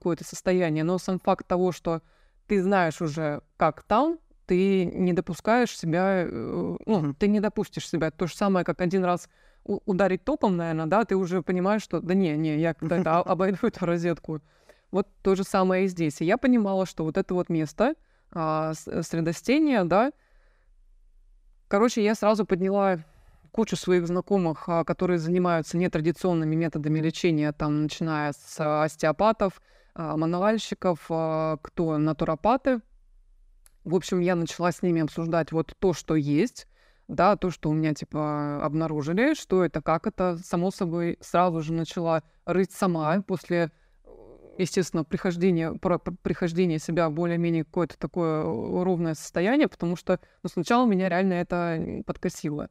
состояние но сам факт того что ты знаешь уже как там ты не допускаешь себя э, ну mm-hmm. ты не допустишь себя то же самое как один раз у- ударить топом наверное, да ты уже понимаешь что да не не я когда-то обойду эту розетку вот то же самое и здесь и я понимала что вот это вот место а, средостения да Короче, я сразу подняла кучу своих знакомых, которые занимаются нетрадиционными методами лечения, там, начиная с остеопатов, мановальщиков, кто натуропаты. В общем, я начала с ними обсуждать вот то, что есть, да, то, что у меня, типа, обнаружили, что это, как это. Само собой, сразу же начала рыть сама после Естественно, прихождение, про, про, прихождение себя более-менее какое-то такое ровное состояние, потому что, ну, сначала меня реально это подкосило.